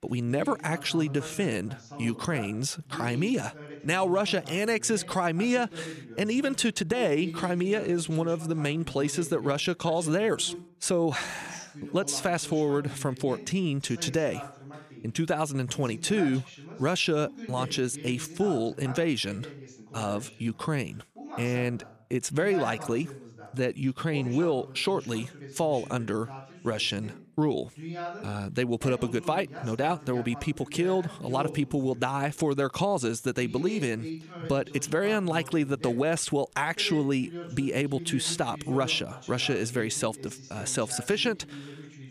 but we never actually defend Ukraine's Crimea. Now Russia annexes Crimea, and even to today, Crimea is one of the main places that Russia calls theirs. So, let's fast forward from 14 to today. In 2022, Russia launches a full invasion of Ukraine and it's very likely that Ukraine will shortly fall under Russian rule uh, they will put up a good fight no doubt there will be people killed a lot of people will die for their causes that they believe in but it's very unlikely that the West will actually be able to stop Russia Russia is very self uh, self-sufficient.